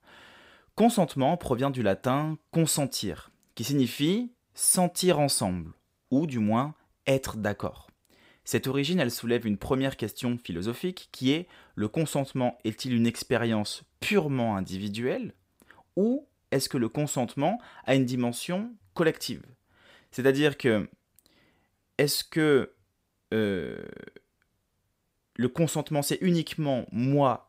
Consentement provient du latin consentir, qui signifie sentir ensemble, ou du moins être d'accord. Cette origine, elle soulève une première question philosophique qui est, le consentement est-il une expérience purement individuelle, ou est-ce que le consentement a une dimension collective C'est-à-dire que, est-ce que euh, le consentement, c'est uniquement moi